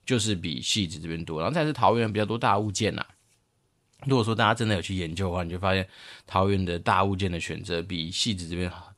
就是比戏子这边多，然后再是桃园比较多大物件呐、啊。如果说大家真的有去研究的话，你就发现桃园的大物件的选择比戏子这边